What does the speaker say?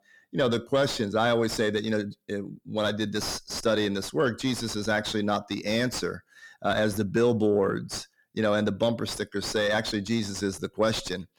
you know, the questions. I always say that, you know, when I did this study and this work, Jesus is actually not the answer, uh, as the billboards, you know, and the bumper stickers say. Actually, Jesus is the question,